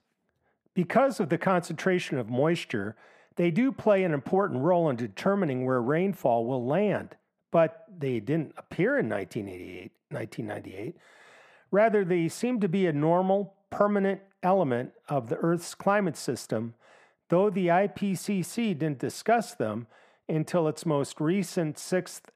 because of the concentration of moisture they do play an important role in determining where rainfall will land but they didn't appear in 1988 1998 rather they seem to be a normal permanent element of the earth's climate system though the IPCC didn't discuss them until its most recent sixth